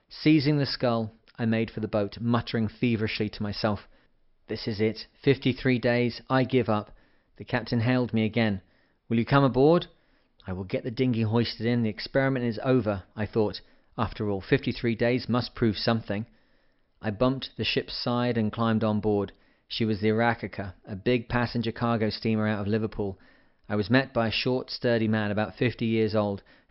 Seizing the skull, I made for the boat, muttering feverishly to myself, "This is it. Fifty-three days. I give up." The captain hailed me again. Will you come aboard? I will get the dinghy hoisted in. The experiment is over, I thought. After all, 53 days must prove something. I bumped the ship's side and climbed on board. She was the Arakaka, a big passenger cargo steamer out of Liverpool. I was met by a short, sturdy man, about 50 years old,